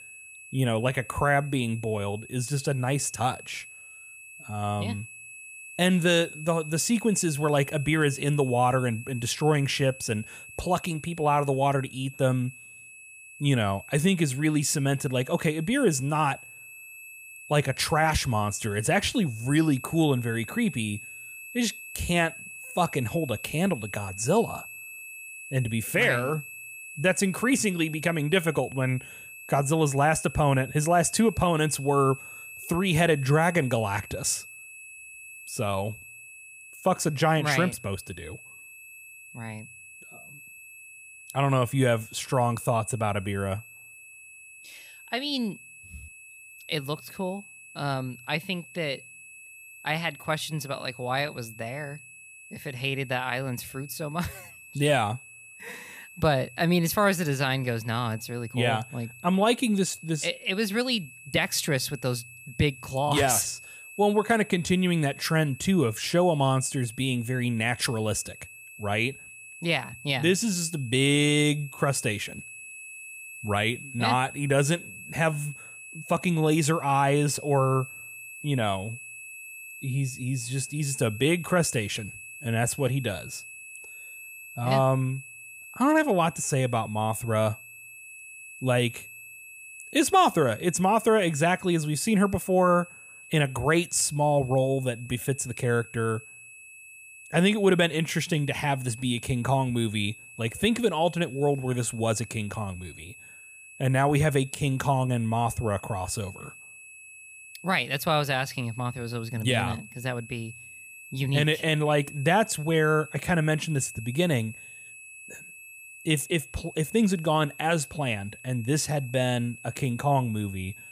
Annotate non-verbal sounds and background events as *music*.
you know, like a crab being boiled is just a nice touch. Um yeah. And the, the the sequences where like beer is in the water and, and destroying ships and plucking people out of the water to eat them, you know, I think is really cemented like, okay, Abeer is not like a trash monster. It's actually really cool and very creepy. It just can't fucking hold a candle to Godzilla. And to be fair, right. that's increasingly becoming difficult when Godzilla's last opponent, his last two opponents were three-headed dragon Galactus so fuck's a giant right. shrimp supposed to do right um, i don't know if you have strong thoughts about abira i mean it looked cool um, i think that i had questions about like why it was there if it hated the island's fruit so much *laughs* yeah but i mean as far as the design goes no, nah, it's really cool yeah like i'm liking this, this it, it was really dexterous with those big claws yes well, we're kind of continuing that trend too of Showa monsters being very naturalistic, right? Yeah, yeah. This is just a big crustacean, right? Yeah. Not he doesn't have fucking laser eyes, or you know, he's he's just he's just a big crustacean, and that's what he does. Yeah. Um, I don't have a lot to say about Mothra. Like, it's Mothra, it's Mothra exactly as we've seen her before in a great small role that befits the character. I think it would have been interesting to have this be a King Kong movie. Like think of an alternate world where this was a King Kong movie. And now we have a King Kong and Mothra crossover. Right, that's why I was asking if Mothra was always going to be yeah. in it because that would be unique. And and like that's where I kind of mentioned this at the beginning. If if if things had gone as planned and this had been a King Kong movie,